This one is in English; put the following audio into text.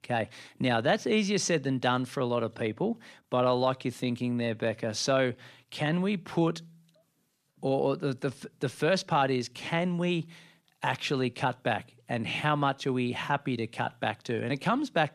Okay, now that's easier said than done for a lot of people, but I like your thinking there, Becca. So, can we put, or the the, the first part is can we actually cut back, and how much are we happy to cut back to? And it comes back